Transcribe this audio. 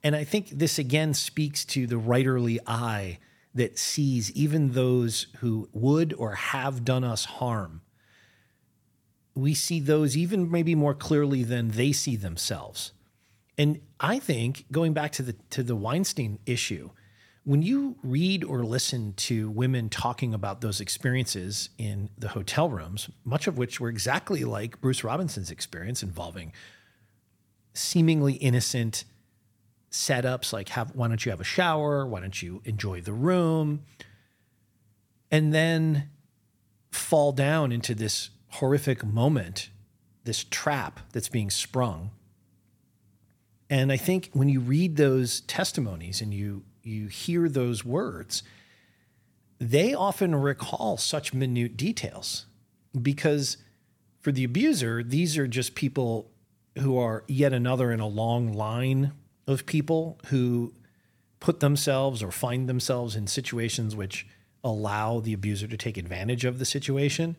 And I think this again speaks to the writerly eye that sees even those who would or have done us harm. We see those even maybe more clearly than they see themselves. And I think going back to the, to the Weinstein issue, when you read or listen to women talking about those experiences in the hotel rooms, much of which were exactly like Bruce Robinson's experience involving seemingly innocent setups like, have, why don't you have a shower? Why don't you enjoy the room? And then fall down into this horrific moment, this trap that's being sprung. And I think when you read those testimonies and you you hear those words, they often recall such minute details. Because for the abuser, these are just people who are yet another in a long line of people who put themselves or find themselves in situations which allow the abuser to take advantage of the situation.